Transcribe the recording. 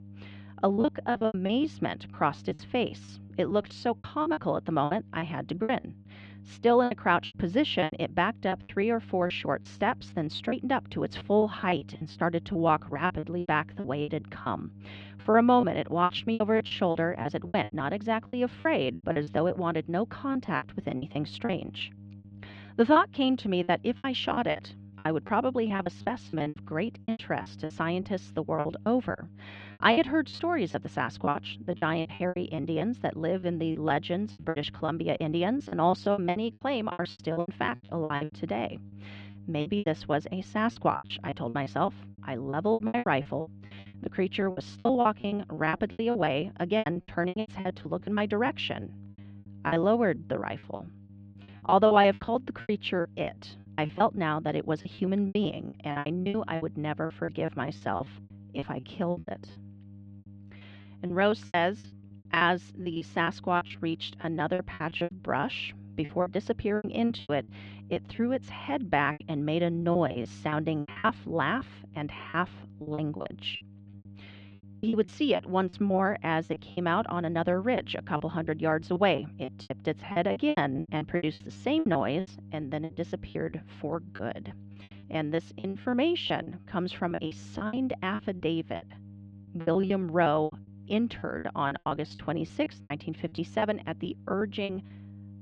A look of amazement crossed its face. It looked so comical at the moment, I had to grin. Still in a crouched position, it backed up three or four short steps, then straightened up to its full height and started to walk rapidly back the way it had come. For a moment, it watched me over its shoulder as it went, not exactly afraid, but as though it wanted no contact with anything strange. The thought came to me that if I shot it, I would probably have a specimen of great interest to scientists the world over. I had heard stories of the Sasquatch, the giant hairy Indians that live in the legends of British Columbia Indians, and also many claim are still, in fact, alive today. Maybe this was a Sasquatch, I told myself. I leveled my rifle. The creature was still walking rapidly away, again turning its head to look in my direction. I lowered the rifle. Although I have called the creature it, I felt now that it was a human being, and I knew I would never forgive myself if I killed it. And Rose says as the Sasquatch reached another patch of brush before disappearing into it, it threw its head back and made a noise sounding half laugh and half language. He would see it once more as it came out on another ridge a couple hundred yards away. It tipped its head again and produced the same noise, and then it disappeared for good. And this information comes from a signed affidavit William Rowe entered on August 26, 1957, at the urging